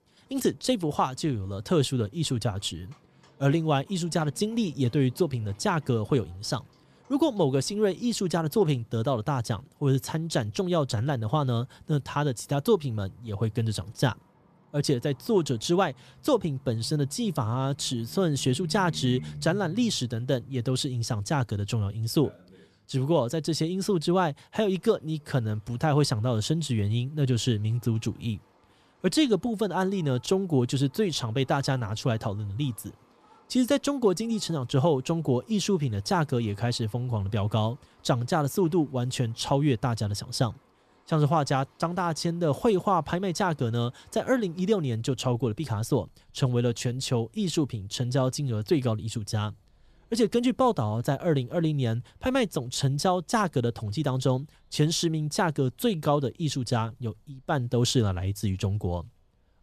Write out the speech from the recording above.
，因此这幅画就有了特殊的艺术价值。而另外，艺术家的经历也对于作品的价格会有影响。如果某个新锐艺术家的作品得到了大奖，或者是参展重要展览的话呢，那他的其他作品们也会跟着涨价。而且在作者之外，作品本身的技法啊、尺寸、学术价值、展览历史等等，也都是影响价格的重要因素。只不过在这些因素之外，还有一个你可能不太会想到的升值原因，那就是民族主义。而这个部分的案例呢，中国就是最常被大家拿出来讨论的例子。其实，在中国经济成长之后，中国艺术品的价格也开始疯狂的飙高，涨价的速度完全超越大家的想象。像是画家张大千的绘画拍卖价格呢，在二零一六年就超过了毕卡索，成为了全球艺术品成交金额最高的艺术家。而且根据报道，在二零二零年拍卖总成交价格的统计当中，前十名价格最高的艺术家有一半都是来自于中国